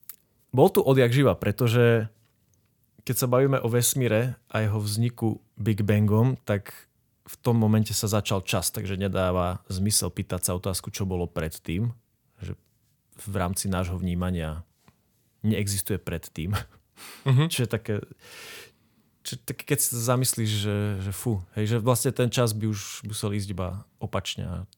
Bol tu odjak živa, pretože keď sa bavíme o Vesmíre a jeho vzniku, Big Bangom, tak v tom momente sa začal čas, takže nedáva zmysel pýtať sa otázku, čo bolo predtým, že v rámci nášho vnímania neexistuje predtým. Mm-hmm. Čo je také, také, keď si to zamyslíš, že, že fú, že vlastne ten čas by už musel ísť iba opačne. A...